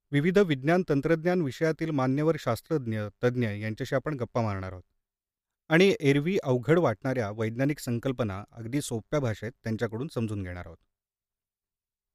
विविध विज्ञान तंत्रज्ञान विषयातील मान्यवर शास्त्रज्ञ तज्ज्ञ यांच्याशी आपण गप्पा मारणार आहोत आणि एरवी अवघड वाटणाऱ्या वैज्ञानिक संकल्पना अगदी सोप्या भाषेत त्यांच्याकडून समजून घेणार आहोत